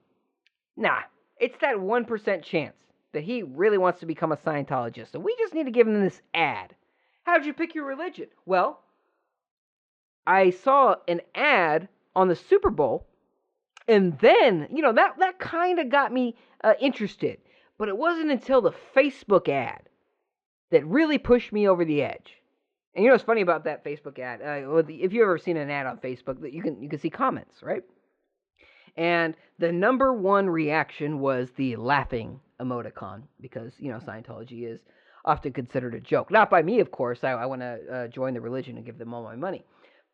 nah it's that 1% chance that he really wants to become a scientologist so we just need to give him this ad how did you pick your religion well i saw an ad on the super bowl and then you know that that kind of got me uh, interested but it wasn't until the facebook ad that really pushed me over the edge and you know what's funny about that facebook ad uh, if you've ever seen an ad on facebook that you can you can see comments right and the number one reaction was the laughing emoticon because you know scientology is often considered a joke not by me of course i, I want to uh, join the religion and give them all my money